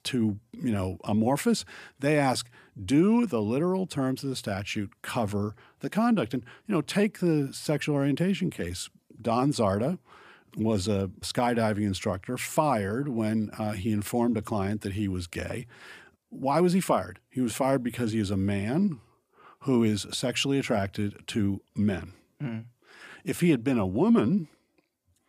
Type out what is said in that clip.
too you know, amorphous they ask do the literal terms of the statute cover the conduct and you know take the sexual orientation case don zarda was a skydiving instructor fired when uh, he informed a client that he was gay why was he fired he was fired because he is a man who is sexually attracted to men. Mm. If he had been a woman,